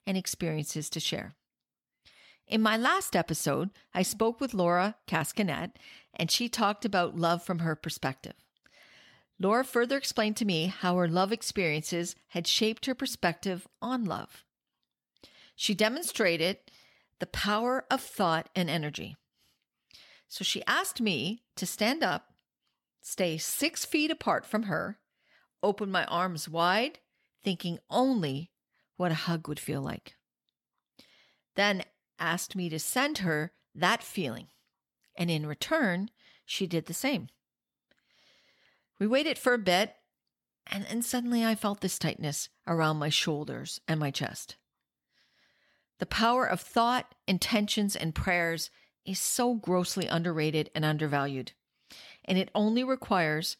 and experiences to share. In my last episode, I spoke with Laura Cascanet and she talked about love from her perspective. Laura further explained to me how her love experiences had shaped her perspective on love. She demonstrated the power of thought and energy. So she asked me to stand up, stay six feet apart from her, open my arms wide, thinking only what a hug would feel like. Then asked me to send her that feeling. And in return, she did the same. We waited for a bit, and then suddenly I felt this tightness around my shoulders and my chest. The power of thought, intentions, and prayers is so grossly underrated and undervalued, and it only requires